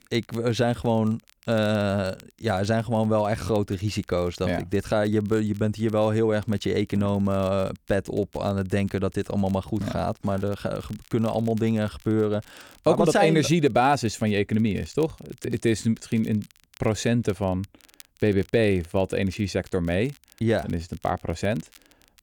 ik er zijn gewoon uh, ja er zijn gewoon wel echt grote risico's dat ja. ik dit ga je, je bent hier wel heel erg met je economen pet op aan het denken dat dit allemaal maar goed ja. gaat maar er gaan, kunnen allemaal dingen gebeuren ook maar omdat, omdat zij... energie de basis van je economie is toch het, het is misschien in procenten van bbp valt de energiesector mee ja dan is het een paar procent